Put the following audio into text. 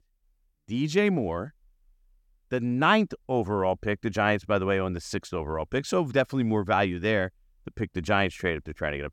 DJ Moore, the ninth overall pick. The Giants, by the way, own the sixth overall pick. So, definitely more value there to pick the Giants trade up to try to get